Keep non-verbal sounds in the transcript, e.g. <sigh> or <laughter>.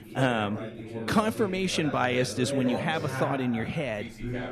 Um, <laughs> confirmation bias is when you have a thought in your head